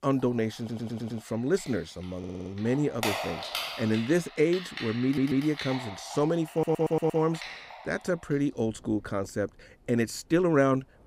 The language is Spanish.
on donations from listeners among many other things. And in this age where media comes in so many forms, that's a pretty old school concept and it's still around